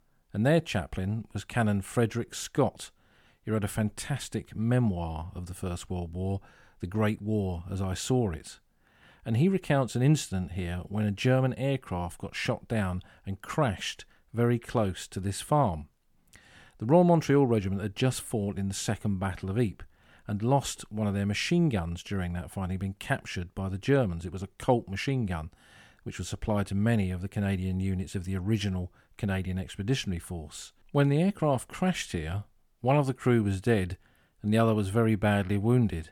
and their chaplain was Canon Frederick Scott. He wrote a fantastic memoir of the First World War, the Great War, as I saw it, and he recounts an incident here when a German aircraft got shot down and crashed very close to this farm. The Royal Montreal Regiment had just fought in the Second Battle of Ypres and lost one of their machine guns during that fighting, been captured by the Germans. It was a Colt machine gun, which was supplied to many of the Canadian units of the original Canadian Expeditionary Force. When the aircraft crashed here. One of the crew was dead and the other was very badly wounded.